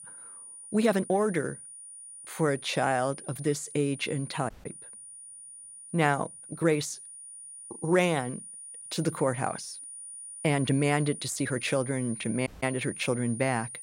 We have an order for a child of this age and type. Now, Grace ran to the courthouse and demanded to see her children, demanded her children back.